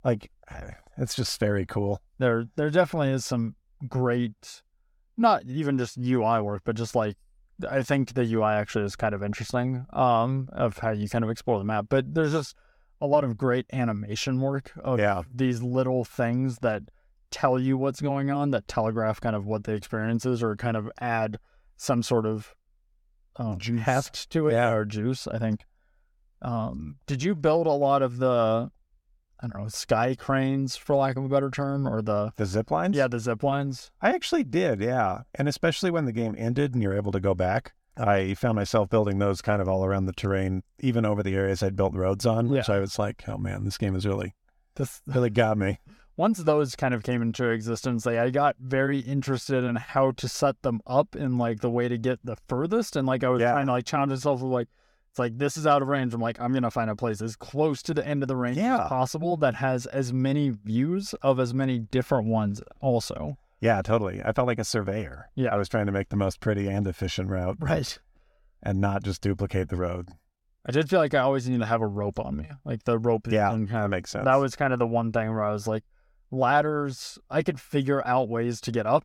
Like it's just very cool. There, there definitely is some great, not even just UI work, but just like I think the UI actually is kind of interesting um, of how you kind of explore the map, but there's just, a lot of great animation work of yeah. these little things that tell you what's going on, that telegraph kind of what the experience is, or kind of add some sort of um, juice heft to it, yeah. or juice. I think. Um, did you build a lot of the I don't know sky cranes, for lack of a better term, or the the zip lines? Yeah, the zip lines. I actually did. Yeah, and especially when the game ended, and you're able to go back. I found myself building those kind of all around the terrain, even over the areas I'd built roads on. Yeah. So I was like, oh man, this game is really, this really got me. Once those kind of came into existence, like, I got very interested in how to set them up and like the way to get the furthest. And like I was yeah. trying to like challenge myself with like, it's like, this is out of range. I'm like, I'm going to find a place as close to the end of the range yeah. as possible that has as many views of as many different ones also yeah totally. I felt like a surveyor, yeah, I was trying to make the most pretty and efficient route, right and not just duplicate the road. I did feel like I always needed to have a rope on me, like the rope yeah thing kind of makes sense. that was kind of the one thing where I was like. Ladders, I could figure out ways to get up,